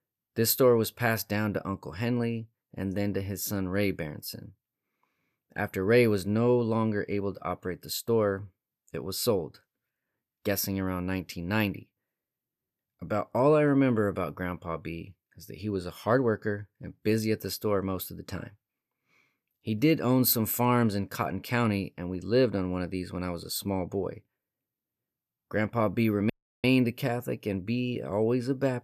this store was passed down to uncle henley and then to his son ray berenson after ray was no longer able to operate the store it was sold guessing around nineteen ninety about all i remember about grandpa b is that he was a hard worker and busy at the store most of the time. He did own some farms in Cotton County, and we lived on one of these when I was a small boy. Grandpa B remained a Catholic and B always a